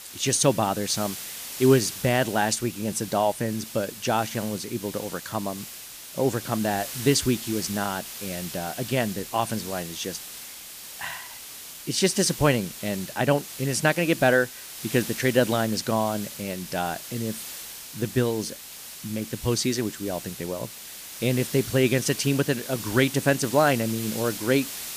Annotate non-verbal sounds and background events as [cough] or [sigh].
is just so bothersome. It was bad last week against the Dolphins, but Josh Allen was able to overcome him, Overcome that this week he was not, and uh, again the offensive line is just. [sighs] It's just disappointing, and I don't, and it's not going to get better because the trade deadline is gone. And uh, and if the Bills make the postseason, which we all think they will, and if they play against a team with an, a great defensive line, I mean, or a great